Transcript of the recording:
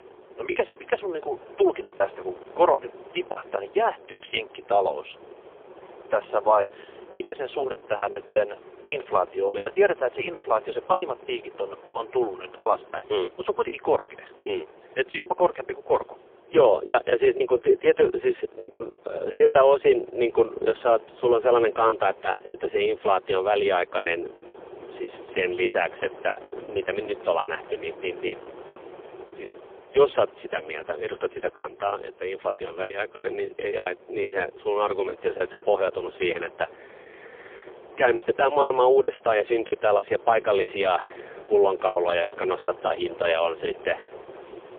No mikä, se, mikä sun niin kuin tulkinta tästä, kun korot nyt tipahtaa, niin jäähtyykö jenkkitalous tässä vai mikä sen suhde tähän nytten inflaatioon oli? Me tiedetään, että se inflaatio, se pahimmat piikit on, on tullut nyt alaspäin, hmm. mutta se on kuitenkin korkea. Hmm. Et se jopa korkeampi kuin korko. Joo, ja, ja siis, niin kun tiety, siis niin kun, siltä osin, niin kun, jos oot, sulla on sellainen kanta, että, että, se inflaatio on väliaikainen, siis sen lisäksi, että mitä me nyt ollaan nähty, niin, niin, niin siis, jos saat sitä mieltä, edustat sitä kantaa, että inflaatio on väliaikainen, niin, ja, et, niin se, suun argumentti on se, että sä pohjautunut siihen, että käynnistetään maailmaa uudestaan ja syntyy tällaisia paikallisia pullonkauloja, jotka nostattaa hintoja, on se sitten